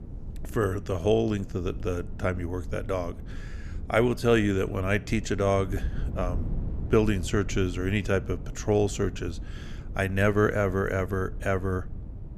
for the whole length of the, the time you work that dog. I will tell you that when I teach a dog um, building searches or any type of patrol searches, I never, ever, ever, ever